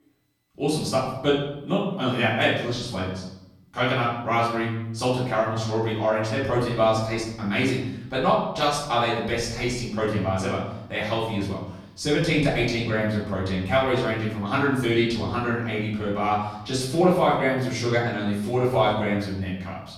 Awesome stuff. But not only that, they have delicious flavors. Coconut, raspberry, salted caramel, strawberry, orange. Their protein bars taste amazing. But not just are they the best tasting protein bars ever, they're healthy as well. 17 to 18 grams of protein, calories ranging from 130 to 180 per bar, just four to five grams of sugar and only four to five grams of net carbs.